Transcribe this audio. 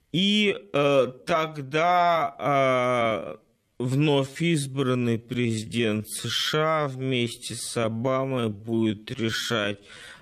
И э, тогда э, вновь избранный президент США вместе с Обамой будет